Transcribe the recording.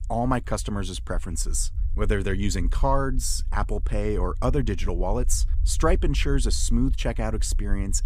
all my customers' preferences. Whether they're using cards, Apple Pay, or other digital wallets, Stripe ensures a smooth checkout experience